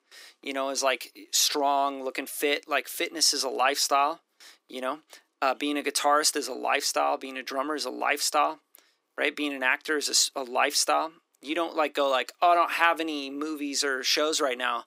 you know, is like strong, looking fit. Like, fitness is a lifestyle, you know? Uh, being a guitarist is a lifestyle. Being a drummer is a lifestyle, right? Being an actor is a, a lifestyle. You don't like go like oh I don't have any movies or shows right now